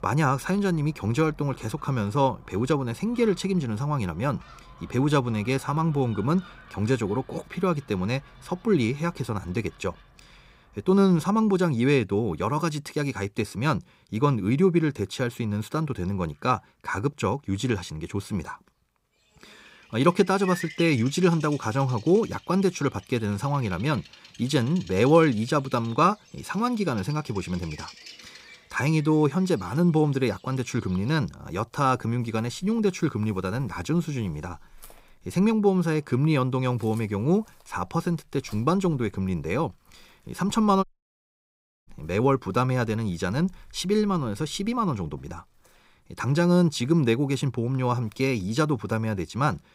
만약 사유자님이 경제활동을 계속하면서 배우자분의 생계를 책임지는 상황이라면 이 배우자분에게 사망보험금은 경제적으로 꼭 필요하기 때문에 섣불리 해약해서는 안 되겠죠 또는 사망보장 이외에도 여러 가지 특약이 가입됐으면 이건 의료비를 대체할 수 있는 수단도 되는 거니까 가급적 유지를 하시는 게 좋습니다 이렇게 따져봤을 때 유지를 한다고 가정하고 약관대출을 받게 되는 상황이라면 이젠 매월 이자부담과 상환기간을 생각해 보시면 됩니다. 다행히도 현재 많은 보험들의 약관대출 금리는 여타 금융기관의 신용대출 금리보다는 낮은 수준입니다. 생명보험사의 금리 연동형 보험의 경우 4%대 중반 정도의 금리인데요. 3천만원 매월 부담해야 되는 이자는 11만원에서 12만원 정도입니다. 당장은 지금 내고 계신 보험료와 함께 이자도 부담해야 되지만